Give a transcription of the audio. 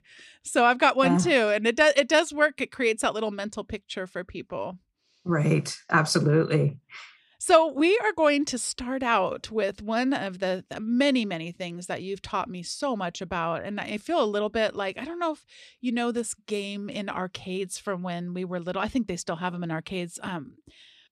so i've got one too and it does it does work it creates that little mental picture for people Right, absolutely. So we are going to start out with one of the many, many things that you've taught me so much about, and I feel a little bit like I don't know if you know this game in arcades from when we were little. I think they still have them in arcades. Um,